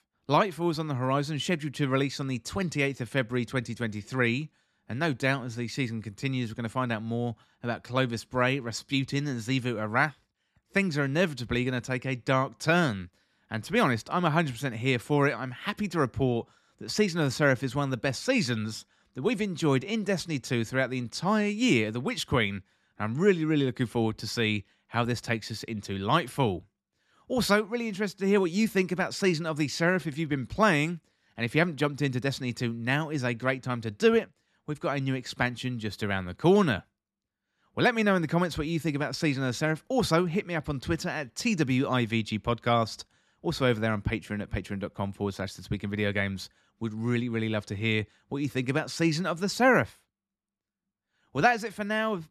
Light Falls on the horizon, scheduled to release on the 28th of February 2023. And no doubt, as the season continues, we're going to find out more about Clovis Bray, Rasputin, and Zivu Arath. Things are inevitably going to take a dark turn. And to be honest, I'm 100% here for it. I'm happy to report that Season of the Seraph is one of the best seasons that we've enjoyed in Destiny 2 throughout the entire year of The Witch Queen. And I'm really, really looking forward to see how this takes us into Lightfall. Also, really interested to hear what you think about Season of the Seraph if you've been playing. And if you haven't jumped into Destiny 2, now is a great time to do it. We've got a new expansion just around the corner. Well, let me know in the comments what you think about Season of the Seraph. Also, hit me up on Twitter at TWIVG Podcast. Also over there on Patreon at patreon.com forward slash this week video games. We'd really, really love to hear what you think about Season of the Seraph. Well, that is it for now.